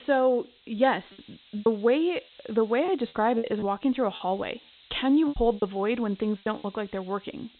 so yes the way the way I describe it is walking through a hallway. Can you hold the void when things don't look like they're working?